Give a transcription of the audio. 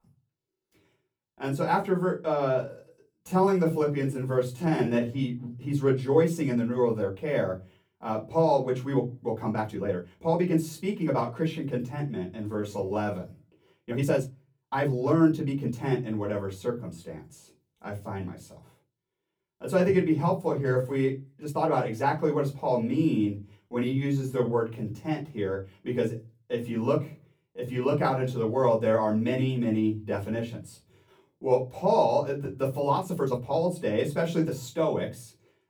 and so after ver- uh, telling the philippians in verse 10 that he, he's rejoicing in the renewal of their care, uh, paul, which we will, will come back to later, paul begins speaking about christian contentment in verse 11. you know, he says, i've learned to be content in whatever circumstance i find myself. So I think it'd be helpful here if we just thought about exactly what does Paul mean when he uses the word content here, because if you look, if you look out into the world, there are many, many definitions. Well, Paul, the philosophers of Paul's day, especially the Stoics,